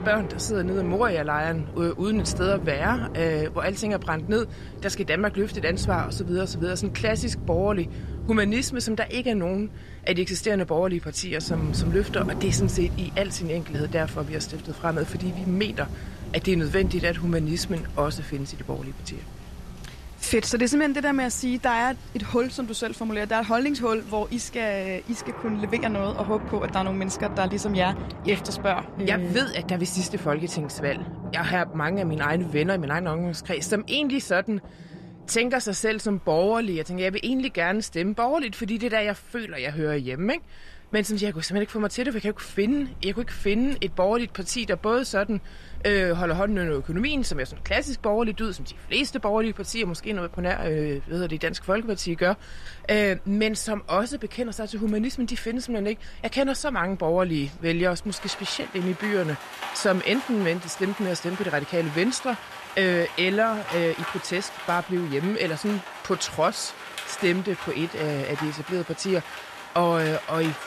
børn, der sidder nede i Moria-lejren uden et sted at være, hvor alting er brændt ned, der skal Danmark løfte et ansvar osv. Så osv. Så sådan en klassisk borgerlig humanisme, som der ikke er nogen af de eksisterende borgerlige partier, som, som løfter. Og det er sådan set i al sin enkelhed, derfor vi har stiftet fremad, fordi vi mener, at det er nødvendigt, at humanismen også findes i de borgerlige partier. Fedt. Så det er simpelthen det der med at sige, der er et hul, som du selv formulerer. Der er et holdningshul, hvor I skal, I skal kunne levere noget og håbe på, at der er nogle mennesker, der ligesom jer I efterspørger. Jeg ved, at der ved sidste folketingsvalg, jeg har mange af mine egne venner i min egen omgangskreds, som egentlig sådan tænker sig selv som borgerlige. Jeg tænker, jeg vil egentlig gerne stemme borgerligt, fordi det er der, jeg føler, jeg hører hjemme. Ikke? Men som jeg kunne simpelthen ikke få mig til det, for jeg kunne ikke finde, jeg ikke finde et borgerligt parti, der både sådan øh, holder hånden under økonomien, som er sådan en klassisk borgerlig dyd, som de fleste borgerlige partier, måske noget på nær, øh, hvad det, Dansk Folkeparti gør, øh, men som også bekender sig til humanismen, de findes simpelthen ikke. Jeg kender så mange borgerlige vælgere, også måske specielt inde i byerne, som enten vendte, stemte med at stemme på de radikale venstre, øh, eller øh, i protest bare blev hjemme, eller sådan på trods stemte på et af, af de etablerede partier. Og, og i,